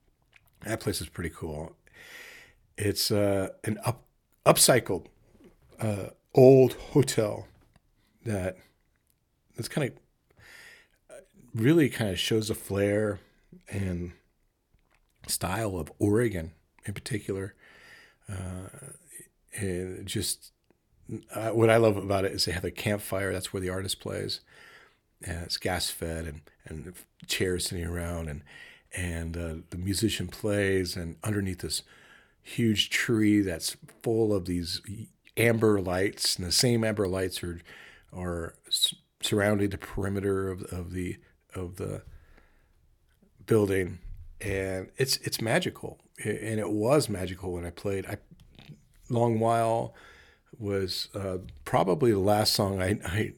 that place is pretty cool. It's uh, an up, upcycled uh, old hotel that that's kind of really kind of shows a flair and style of Oregon in particular uh, and just uh, what I love about it is they have a the campfire that's where the artist plays and it's gas-fed and, and the chairs sitting around and and uh, the musician plays and underneath this huge tree that's full of these amber lights and the same amber lights are, are s- surrounding the perimeter of, of the of the building and it's, it's magical, and it was magical when I played. I long while was uh, probably the last song I, I